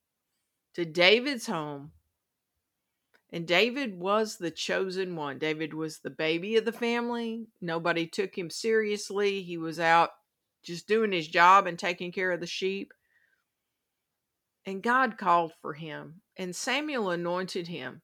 to David's home. And David was the chosen one. David was the baby of the family. Nobody took him seriously. He was out just doing his job and taking care of the sheep. And God called for him, and Samuel anointed him